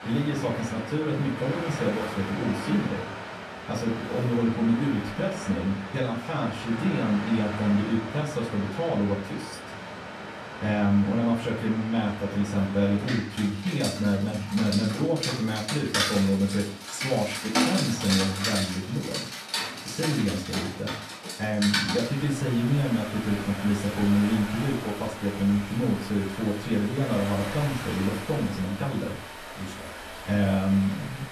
det ligger i sakens natur att mycket av organiserad brottslighet är osynlig. Alltså om du håller på med utpressning, hela affärsidén är att den du utpressar ska betala och vara tyst. Um, och när man försöker mäta till exempel otrygghet, när, när, när, när Brå försöker mäta det utsatta områden, så är svarsfrekvensen är väldigt låg. Det säger ganska lite. Um, jag tycker det säger mer om jag tittar från polisstationen i Rinkeby, på fastigheten mitt emot, så är det två tredjedelar av alla fönster i loftgången som har galler. Just det. Um,